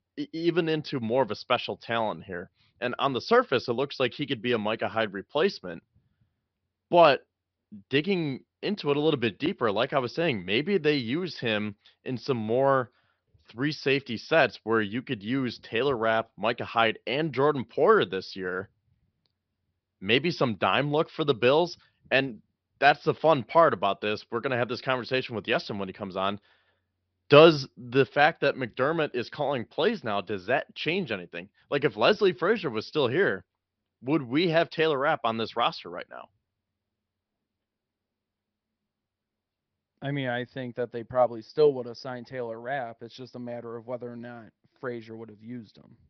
even into more of a special talent here. And on the surface, it looks like he could be a Micah Hyde replacement. But digging into it a little bit deeper, like I was saying, maybe they use him in some more three safety sets where you could use Taylor, Rapp, Micah Hyde, and Jordan Porter this year. Maybe some dime look for the Bills, and that's the fun part about this. We're gonna have this conversation with Yeston when he comes on. Does the fact that McDermott is calling plays now, does that change anything? Like if Leslie Frazier was still here, would we have Taylor Rapp on this roster right now? I mean, I think that they probably still would have signed Taylor Rapp. It's just a matter of whether or not Frazier would have used him.